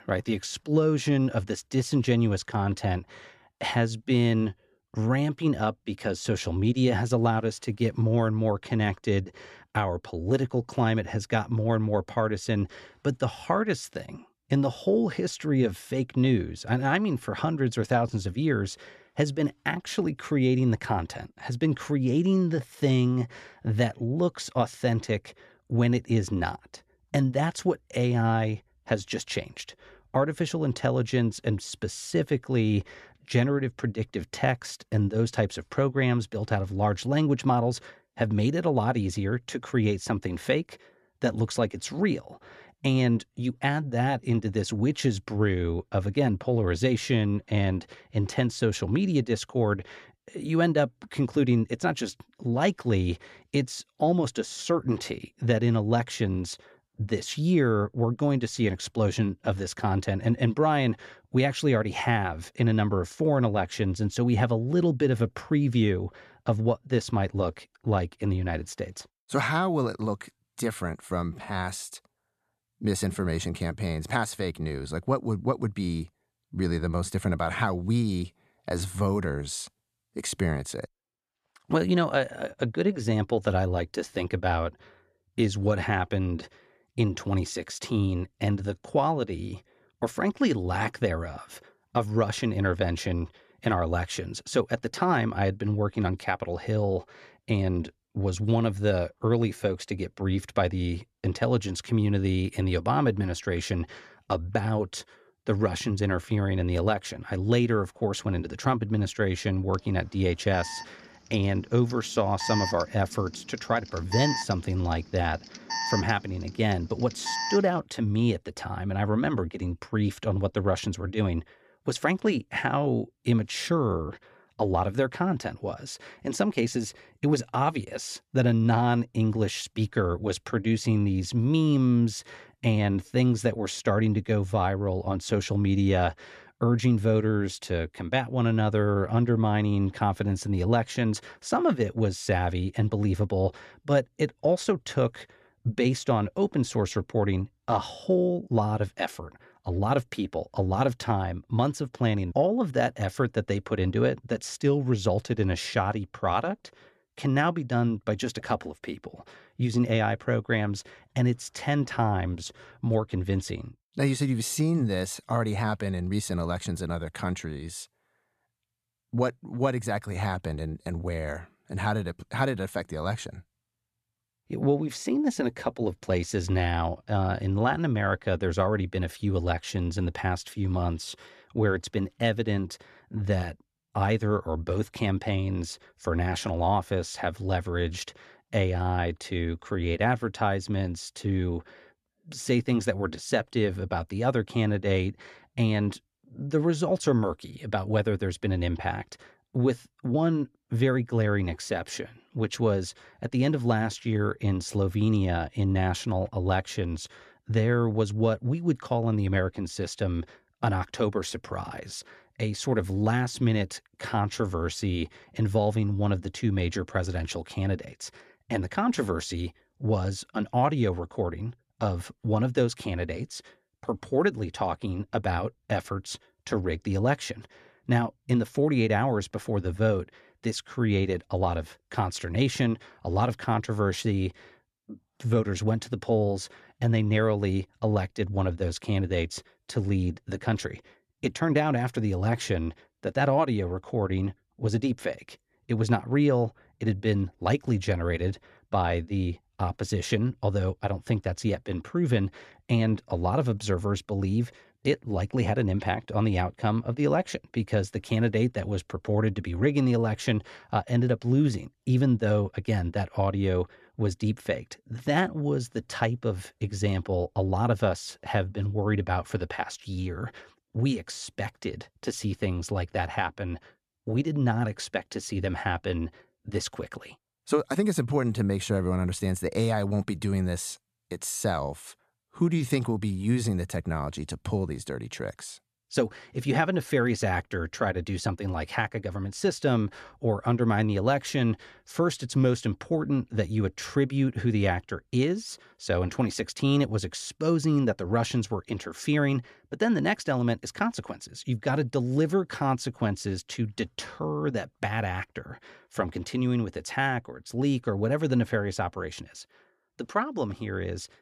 right the explosion of this disingenuous content has been Ramping up because social media has allowed us to get more and more connected. Our political climate has got more and more partisan. But the hardest thing in the whole history of fake news, and I mean for hundreds or thousands of years, has been actually creating the content, has been creating the thing that looks authentic when it is not. And that's what AI has just changed. Artificial intelligence, and specifically, generative predictive text and those types of programs built out of large language models have made it a lot easier to create something fake that looks like it's real and you add that into this witch's brew of again polarization and intense social media discord you end up concluding it's not just likely it's almost a certainty that in elections this year, we're going to see an explosion of this content, and and Brian, we actually already have in a number of foreign elections, and so we have a little bit of a preview of what this might look like in the United States. So, how will it look different from past misinformation campaigns, past fake news? Like, what would what would be really the most different about how we as voters experience it? Well, you know, a, a good example that I like to think about is what happened in 2016 and the quality or frankly lack thereof of russian intervention in our elections so at the time i had been working on capitol hill and was one of the early folks to get briefed by the intelligence community in the obama administration about the russians interfering in the election i later of course went into the trump administration working at dhs and oversaw some of our efforts to try to prevent something like that From happening again. But what stood out to me at the time, and I remember getting briefed on what the Russians were doing, was frankly how immature a lot of their content was. In some cases, it was obvious that a non English speaker was producing these memes and things that were starting to go viral on social media, urging voters to combat one another, undermining confidence in the elections. Some of it was savvy and believable, but it also took based on open source reporting a whole lot of effort a lot of people a lot of time months of planning all of that effort that they put into it that still resulted in a shoddy product can now be done by just a couple of people using ai programs and it's ten times more convincing now you said you've seen this already happen in recent elections in other countries what, what exactly happened and, and where and how did it, how did it affect the election well we've seen this in a couple of places now uh, in latin america there's already been a few elections in the past few months where it's been evident that either or both campaigns for national office have leveraged ai to create advertisements to say things that were deceptive about the other candidate and the results are murky about whether there's been an impact with one very glaring exception which was at the end of last year in Slovenia in national elections there was what we would call in the american system an october surprise a sort of last minute controversy involving one of the two major presidential candidates and the controversy was an audio recording of one of those candidates purportedly talking about efforts to rig the election now, in the 48 hours before the vote, this created a lot of consternation, a lot of controversy. Voters went to the polls and they narrowly elected one of those candidates to lead the country. It turned out after the election that that audio recording was a deep fake. It was not real. It had been likely generated by the opposition, although I don't think that's yet been proven. And a lot of observers believe it likely had an impact on the outcome of the election because the candidate that was purported to be rigging the election uh, ended up losing even though again that audio was deepfaked that was the type of example a lot of us have been worried about for the past year we expected to see things like that happen we did not expect to see them happen this quickly. so i think it's important to make sure everyone understands that ai won't be doing this itself. Who do you think will be using the technology to pull these dirty tricks? So if you have a nefarious actor try to do something like hack a government system or undermine the election, first it's most important that you attribute who the actor is. So in 2016, it was exposing that the Russians were interfering. But then the next element is consequences. You've got to deliver consequences to deter that bad actor from continuing with its hack or its leak or whatever the nefarious operation is the problem here is